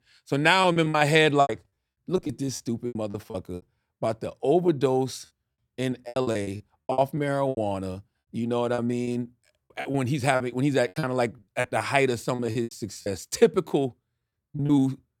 So now I'm in my head like, look at this stupid motherfucker about the overdose in LA off marijuana. You know what I mean? when he's having when he's at kind of like at the height of some of his success typical new